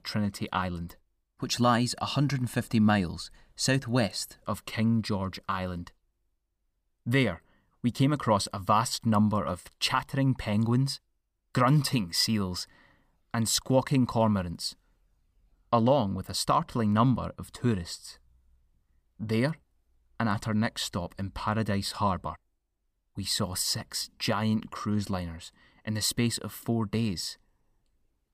Trinity Island, which lies 150 miles southwest of King George Island. There, we came across a vast number of chattering penguins, grunting seals, and squawking cormorants, along with a startling number of tourists. There, and at our next stop in Paradise Harbour, we saw six giant cruise liners. In the space of four days,